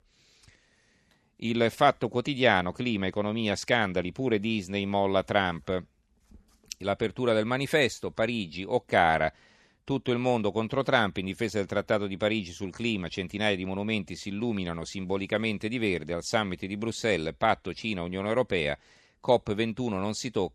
Il fatto quotidiano, clima, economia, scandali, pure Disney molla Trump. L'apertura del manifesto, Parigi o oh Cara. Tutto il mondo contro Trump in difesa del Trattato di Parigi sul clima, centinaia di monumenti si illuminano simbolicamente di verde al summit di Bruxelles, Patto Cina Unione Europea. COP21 non si